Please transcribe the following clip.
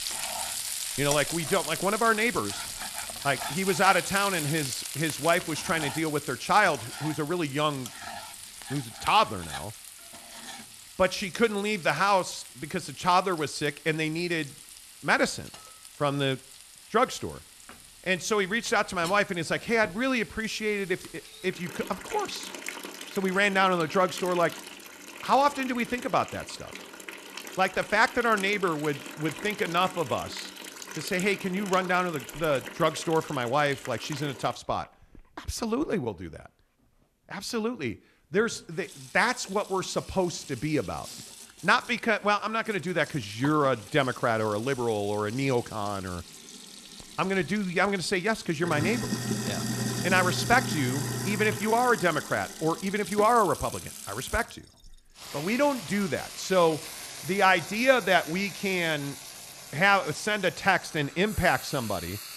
You know, like we don't like one of our neighbors. Like he was out of town and his his wife was trying to deal with their child who's a really young who's a toddler now but she couldn't leave the house because the toddler was sick and they needed medicine from the drugstore and so he reached out to my wife and he's like hey i'd really appreciate it if, if you could of course so we ran down to the drugstore like how often do we think about that stuff like the fact that our neighbor would, would think enough of us to say hey can you run down to the, the drugstore for my wife like she's in a tough spot absolutely we'll do that absolutely there's the, that's what we're supposed to be about not because well i'm not going to do that cuz you're a democrat or a liberal or a neocon or i'm going to do i'm going to say yes cuz you're my neighbor yeah and i respect you even if you are a democrat or even if you are a republican i respect you but we don't do that so the idea that we can have send a text and impact somebody